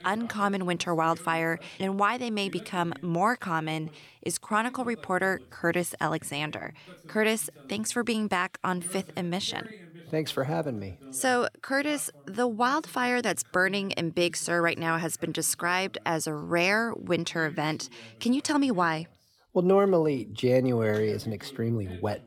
uncommon winter wildfire and why they may become more common is Chronicle reporter Curtis Alexander. Curtis, thanks for being back on Fifth Emission. Thanks for having me. So, Curtis, the wildfire that's burning in Big Sur right now has been described as a rare winter event. Can you tell me why? Well, normally January is an extremely wet